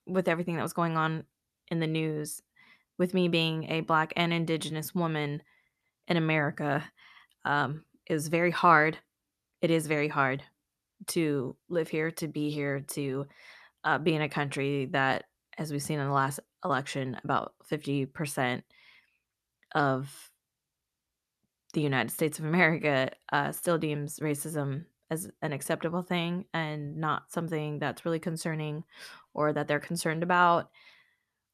with everything that was going on in the news. With me being a Black and Indigenous woman in America, um, it was very hard. It is very hard to live here, to be here, to uh, being a country that, as we've seen in the last election, about 50% of the United States of America uh, still deems racism as an acceptable thing and not something that's really concerning or that they're concerned about,